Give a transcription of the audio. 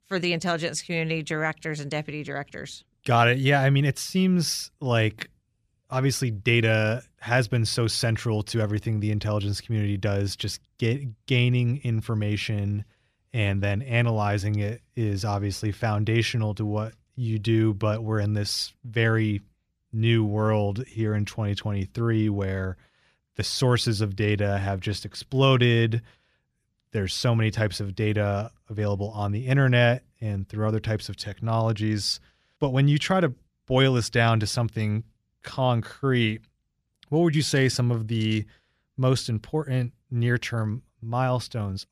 for the intelligence community directors and deputy directors. Got it. Yeah. I mean, it seems like obviously data has been so central to everything the intelligence community does. Just get, gaining information and then analyzing it is obviously foundational to what you do. But we're in this very new world here in 2023 where. The sources of data have just exploded. There's so many types of data available on the internet and through other types of technologies. But when you try to boil this down to something concrete, what would you say some of the most important near term milestones